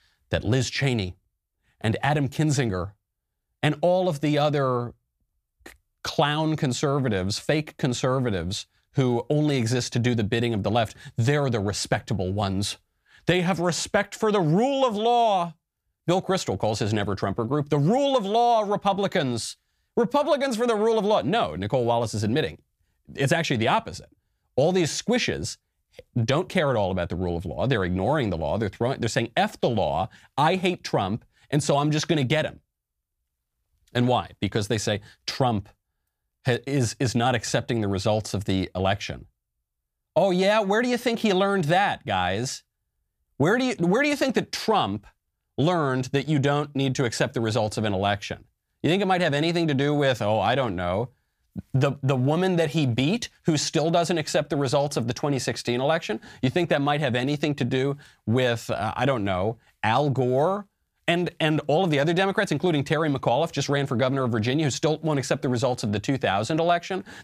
that Liz Cheney and Adam Kinzinger and all of the other Clown conservatives, fake conservatives who only exist to do the bidding of the left. They're the respectable ones. They have respect for the rule of law. Bill Crystal calls his never Trumper group. The rule of law, Republicans. Republicans for the rule of law. No, Nicole Wallace is admitting. It's actually the opposite. All these squishes don't care at all about the rule of law. They're ignoring the law. They're throwing, they're saying, F the law. I hate Trump, and so I'm just gonna get him. And why? Because they say Trump is is not accepting the results of the election. Oh yeah, where do you think he learned that, guys? Where do you, where do you think that Trump learned that you don't need to accept the results of an election? You think it might have anything to do with, oh, I don't know, the the woman that he beat who still doesn't accept the results of the 2016 election? You think that might have anything to do with uh, I don't know, Al Gore? And, and all of the other Democrats, including Terry McAuliffe, just ran for governor of Virginia, who still won't accept the results of the 2000 election.